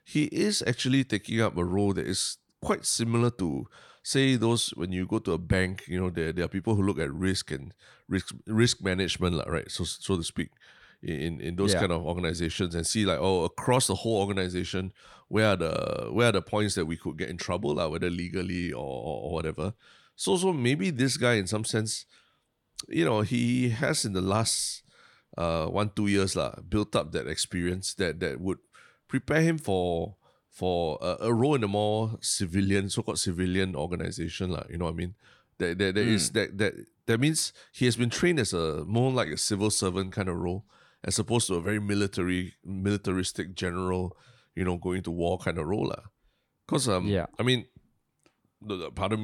he is actually taking up a role that is quite similar to say those when you go to a bank you know there, there are people who look at risk and risk risk management like, right so so to speak in in those yeah. kind of organizations and see like oh across the whole organization where are the where are the points that we could get in trouble like whether legally or or whatever so so maybe this guy in some sense you know he has in the last uh one two years like built up that experience that that would prepare him for for a, a role in a more civilian so-called civilian organization like, you know what i mean that that that, mm. is, that that that means he has been trained as a more like a civil servant kind of role as opposed to a very military militaristic general you know going to war kind of role because like. um, yeah. i mean pardon